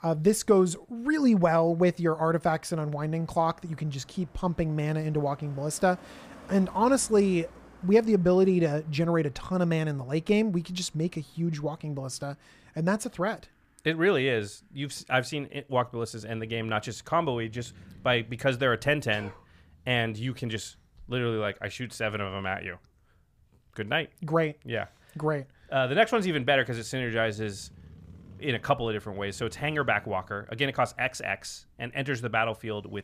uh, this goes really well with your artifacts and unwinding clock that you can just keep pumping mana into walking ballista and honestly we have the ability to generate a ton of mana in the late game we could just make a huge walking ballista and that's a threat it really is You've, i've seen walking ballistas end the game not just combo we just by, because they're a 10-10 and you can just literally like i shoot seven of them at you good night great yeah great uh, the next one's even better because it synergizes in a couple of different ways so it's hanger back walker again it costs xx and enters the battlefield